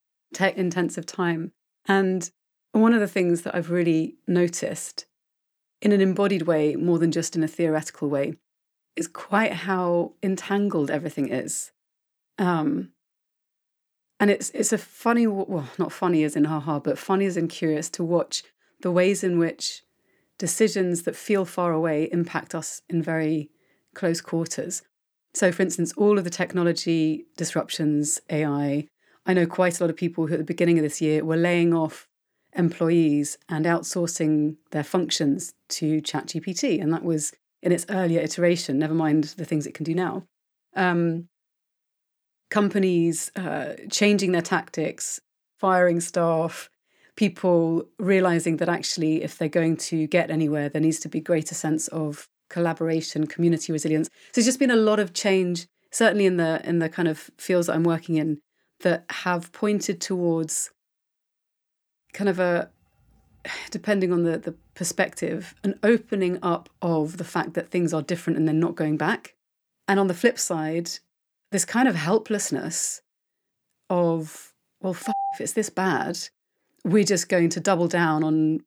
tech intensive time. And one of the things that I've really noticed in an embodied way, more than just in a theoretical way, is quite how entangled everything is. Um, and it's it's a funny, well, not funny as in haha, but funny as in curious to watch the ways in which decisions that feel far away impact us in very close quarters. So, for instance, all of the technology disruptions, AI. I know quite a lot of people who, at the beginning of this year, were laying off employees and outsourcing their functions to ChatGPT, and that was in its earlier iteration. Never mind the things it can do now. Um, Companies uh, changing their tactics, firing staff, people realizing that actually if they're going to get anywhere, there needs to be greater sense of collaboration, community resilience. So it's just been a lot of change, certainly in the in the kind of fields that I'm working in, that have pointed towards kind of a, depending on the the perspective, an opening up of the fact that things are different and they're not going back. And on the flip side this kind of helplessness of well if it's this bad we're just going to double down on